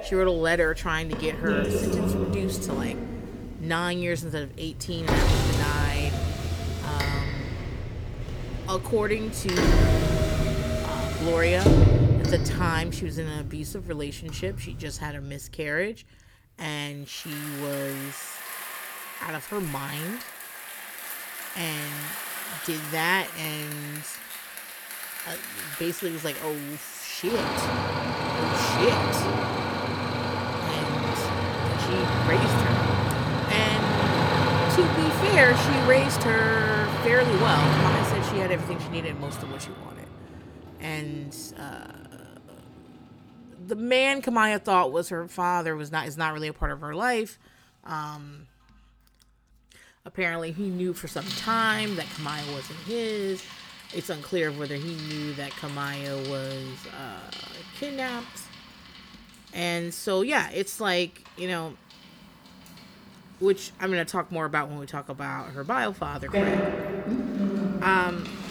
She wrote a letter trying to get her sentence reduced to, like, nine years instead of 18, and that was denied. Um, according to um, Gloria, at the time, she was in an abusive relationship. She just had a miscarriage, and she was out of her mind and did that and... Uh, basically, was like, oh shit, oh shit, and then she raised her. And to be fair, she raised her fairly well. Kamaya said she had everything she needed, and most of what she wanted. And uh, the man Kamaya thought was her father was not is not really a part of her life. Um, apparently, he knew for some time that Kamaya wasn't his. It's unclear of whether he knew that Kamaya was uh kidnapped. And so yeah, it's like, you know, which I'm gonna talk more about when we talk about her biofather, Craig. Um,